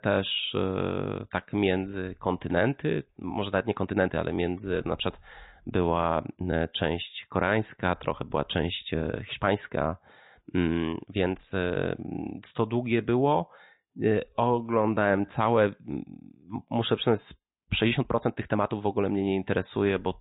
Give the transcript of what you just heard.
też tak między kontynenty, może nawet nie kontynenty, ale między na przykład była część koreańska, trochę była część hiszpańska, więc to długie było. Oglądałem całe. Muszę przynajmniej. 60% tych tematów w ogóle mnie nie interesuje, bo